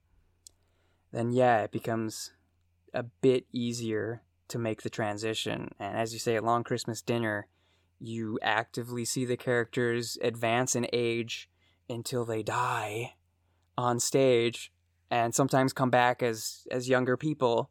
then yeah, it becomes a bit easier to make the transition and as you say at long christmas dinner you actively see the characters advance in age until they die on stage and sometimes come back as as younger people